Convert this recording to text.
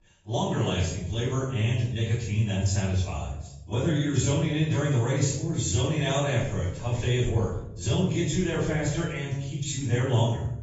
longer lasting flavor, and nicotine that satisfies. Whether you're zoning in during the race or zoning out after a tough day at work, Zone gets you there faster and keeps you there longer.